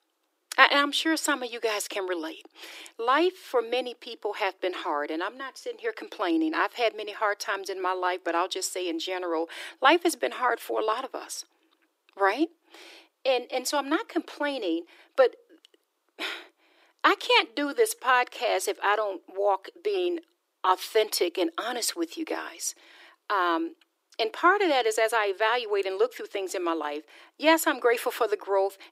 I, and I'm sure some of you guys can relate. Life for many people have been hard and I'm not sitting here complaining. I've had many hard times in my life, but I'll just say in general, life has been hard for a lot of us. Right? And and so I'm not complaining, but I can't do this podcast if I don't walk being authentic and honest with you guys. Um, and part of that is as I evaluate and look through things in my life, Yes, I'm grateful for the growth